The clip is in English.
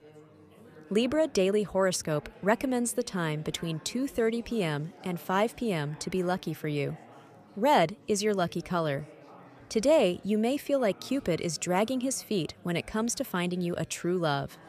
Libra daily horoscope recommends the time between 2:30 p.m. and 5 p.m. to be lucky for you. Red is your lucky color. Today, you may feel like Cupid is dragging his feet when it comes to finding you a true love.